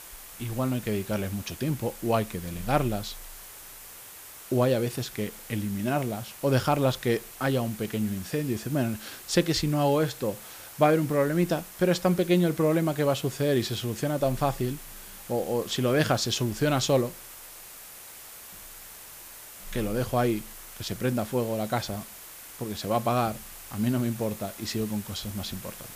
igual no hay que dedicarles mucho tiempo o hay que delegarlas o hay a veces que eliminarlas o dejarlas que haya un pequeño incendio y dices, bueno, sé que si no hago esto va a haber un problemita, pero es tan pequeño el problema que va a suceder y se soluciona tan fácil o, o si lo dejas, se soluciona solo que lo dejo ahí que se prenda fuego la casa porque se va a apagar, a mí no me importa y sigo con cosas más